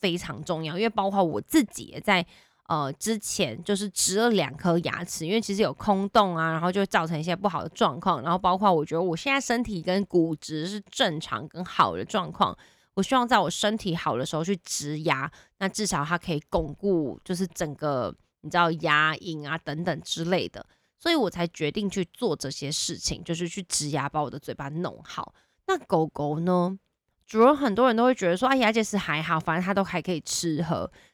常重要，因为包括我自己也在呃之前就是植了两颗牙齿，因为其实有空洞啊，然后就会造成一些不好的状况。然后包括我觉得我现在身体跟骨质是正常跟好的状况，我希望在我身体好的时候去植牙，那至少它可以巩固，就是整个你知道牙龈啊等等之类的，所以我才决定去做这些事情，就是去植牙，把我的嘴巴弄好。那狗狗呢？主人很多人都会觉得说：“哎，牙结石还好，反正它都还可以吃喝。